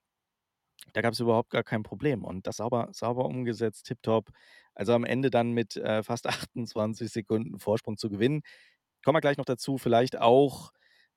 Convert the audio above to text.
da gab es überhaupt gar kein Problem. Und das sauber, sauber umgesetzt, tipptopp, also am Ende dann mit äh, fast 28 Sekunden Vorsprung zu gewinnen, Kommen wir gleich noch dazu, vielleicht auch